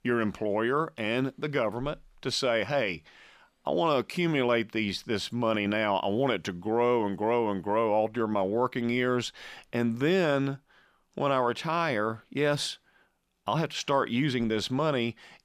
your employer and the government to say, hey, I want to accumulate these, this money now. I want it to grow and grow and grow all during my working years. And then when I retire, yes, I'll have to start using this money